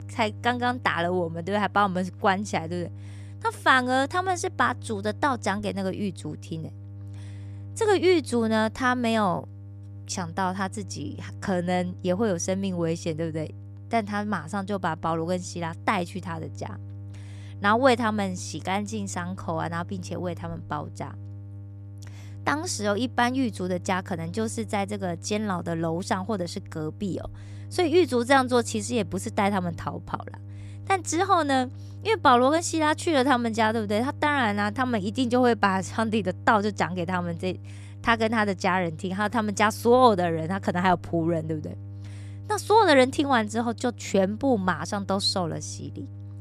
才刚刚打了我们，对不对？还把我们关起来，对不对？他反而他们是把主的道讲给那个狱卒听。的。这个狱卒呢，他没有。想到他自己可能也会有生命危险，对不对？但他马上就把保罗跟希拉带去他的家，然后为他们洗干净伤口啊，然后并且为他们包扎。当时哦，一般狱卒的家可能就是在这个监牢的楼上或者是隔壁哦，所以狱卒这样做其实也不是带他们逃跑了。但之后呢，因为保罗跟希拉去了他们家，对不对？他当然呢、啊，他们一定就会把上帝的道就讲给他们这。他跟他的家人听，还有他们家所有的人，他可能还有仆人，对不对？那所有的人听完之后，就全部马上都受了洗礼